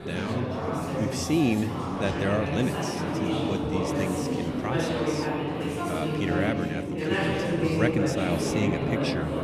down? We've seen that there are limits to what these things can process. Uh, Peter Abernathy couldn't reconcile seeing a picture